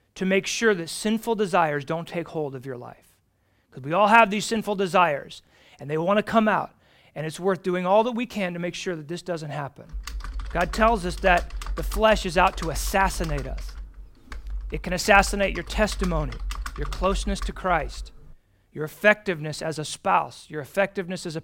to make sure that sinful desires don't take hold of your life. Because we all have these sinful desires and they want to come out, and it's worth doing all that we can to make sure that this doesn't happen. God tells us that the flesh is out to assassinate us. It can assassinate your testimony, your closeness to Christ, your effectiveness as a spouse, your effectiveness as a